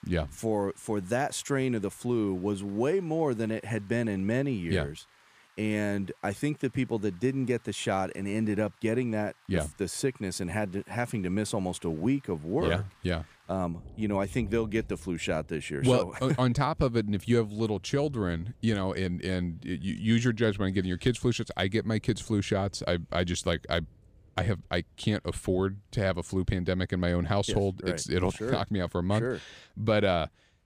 Yeah. For for that strain of the flu was way more than it had been in many years. Yeah. And I think the people that didn't get the shot and ended up getting that yeah. the, the sickness and had to, having to miss almost a week of work, yeah, yeah. Um, you know, I think they'll get the flu shot this year. Well, so. on top of it, and if you have little children, you know, and, and use your judgment and giving your kids flu shots, I get my kids flu shots. I, I just like I, I, have, I can't afford to have a flu pandemic in my own household. Yes, right. it's, it'll sure. knock me out for a month. Sure. But uh,